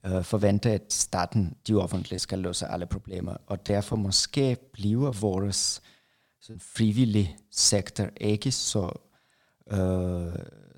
øh, forventer, at staten de offentlige, skal løse alle problemer. Og derfor måske bliver vores frivillige sektor ikke så øh,